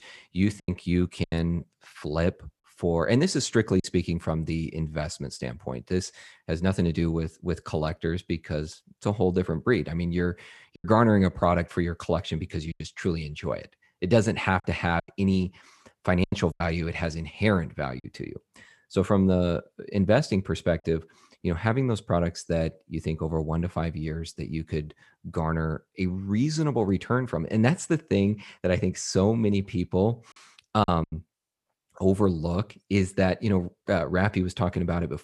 you think you can flip for. And this is strictly speaking from the investment standpoint. This has nothing to do with with collectors because it's a whole different breed. I mean, you're you're garnering a product for your collection because you just truly enjoy it. It doesn't have to have any financial value. It has inherent value to you so from the investing perspective you know having those products that you think over one to five years that you could garner a reasonable return from and that's the thing that i think so many people um, overlook is that you know uh Raffi was talking about it